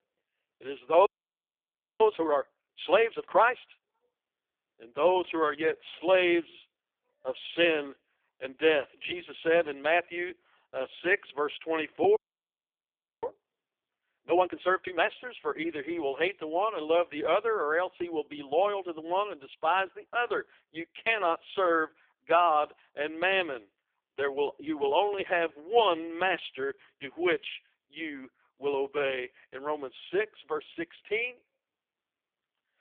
It is those who are slaves of Christ and those who are yet slaves of sin and death. Jesus said in Matthew uh, 6, verse 24, No one can serve two masters, for either he will hate the one and love the other, or else he will be loyal to the one and despise the other. You cannot serve god and mammon there will you will only have one master to which you will obey in romans 6 verse 16